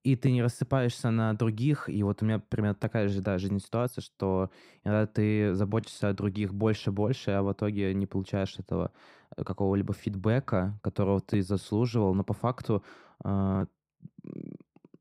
И ты не рассыпаешься на других, и вот у меня примерно такая же да, жизненная ситуация, что иногда ты заботишься о других больше больше, а в итоге не получаешь этого какого-либо фидбэка, которого ты заслуживал. Но по факту,